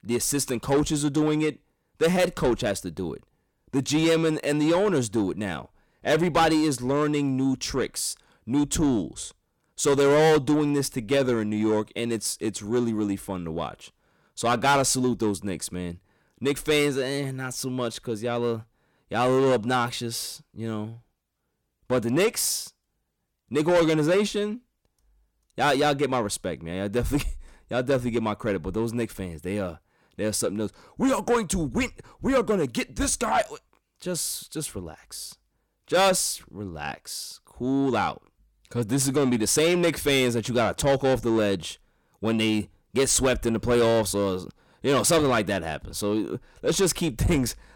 The assistant coaches are doing it. The head coach has to do it. The GM and, and the owners do it now. Everybody is learning new tricks, new tools. So they're all doing this together in New York and it's it's really, really fun to watch. So I gotta salute those Knicks, man. Knicks fans, eh, not so much because y'all are y'all a little obnoxious, you know. But the Knicks, Nick organization, y'all, y'all get my respect, man. Y'all definitely, y'all definitely get my credit, but those Knicks fans, they are they're something else. We are going to win. We are going to get this guy just just relax. Just relax. Cool out. Cuz this is going to be the same Knicks fans that you got to talk off the ledge when they get swept in the playoffs or you know, something like that happens. So let's just keep things